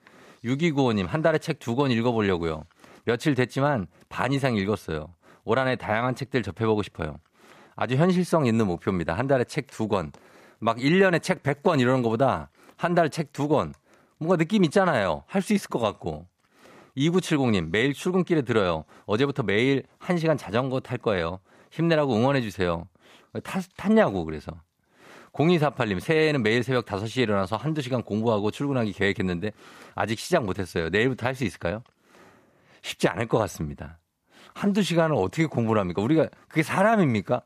님, 한 달에 책두권 읽어보려고요. 며칠 됐지만 반 이상 읽었어요. 올한해 다양한 책들 접해보고 싶어요. 아주 현실성 있는 목표입니다. 한 달에 책두 권. 막 1년에 책 100권 이러는 것보다 한 달에 책두 권. 뭔가 느낌 있잖아요. 할수 있을 것 같고. 2970님, 매일 출근길에 들어요. 어제부터 매일 1시간 자전거 탈 거예요. 힘내라고 응원해주세요. 탔, 냐고 그래서. 0248님, 새해에는 매일 새벽 5시에 일어나서 한두 시간 공부하고 출근하기 계획했는데, 아직 시작 못했어요. 내일부터 할수 있을까요? 쉽지 않을 것 같습니다. 한두 시간을 어떻게 공부를 합니까? 우리가, 그게 사람입니까?